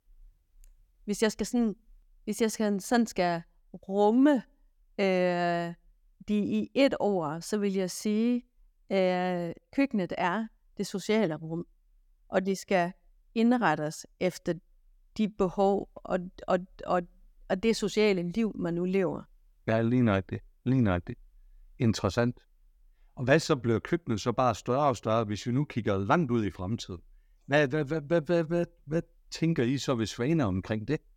hvis jeg, skal sådan, hvis jeg skal, sådan skal rumme øh, de i et år, så vil jeg sige, at øh, køkkenet er det sociale rum. Og det skal indrettes efter de behov og, og, og, og det sociale liv, man nu lever. Ja, lige det ligner det. Interessant. Og hvad så bliver køkkenet så bare større og større, hvis vi nu kigger langt ud i fremtiden? Hvad, hvad, hvad, hvad, hvad, hvad, hvad, hvad tænker I så ved Svane omkring det?